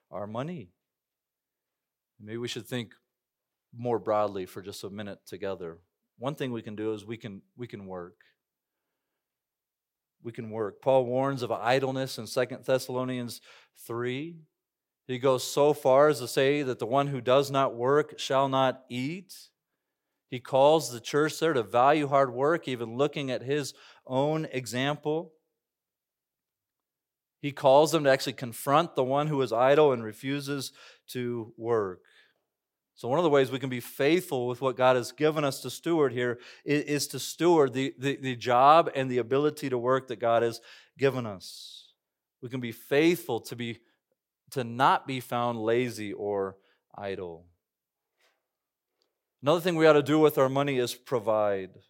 our money maybe we should think more broadly for just a minute together one thing we can do is we can we can work we can work paul warns of idleness in 2nd thessalonians 3 he goes so far as to say that the one who does not work shall not eat he calls the church there to value hard work even looking at his own example he calls them to actually confront the one who is idle and refuses to work so one of the ways we can be faithful with what god has given us to steward here is to steward the, the, the job and the ability to work that god has given us we can be faithful to be to not be found lazy or idle Another thing we ought to do with our money is provide.